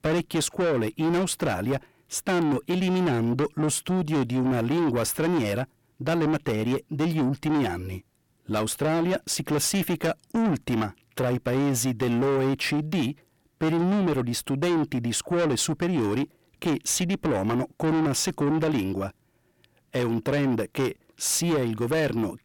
parecchie scuole in Australia stanno eliminando lo studio di una lingua straniera dalle materie degli ultimi anni. L'Australia si classifica ultima tra i paesi dell'OECD per il numero di studenti di scuole superiori. Che si diplomano con una seconda lingua. È un trend che sia il governo